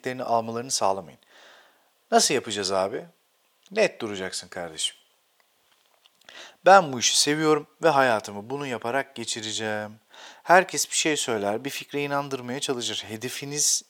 almalarını sağlamayın. Nasıl yapacağız abi? Net duracaksın kardeşim. Ben bu işi seviyorum ve hayatımı bunu yaparak geçireceğim. Herkes bir şey söyler, bir fikre inandırmaya çalışır. Hedefiniz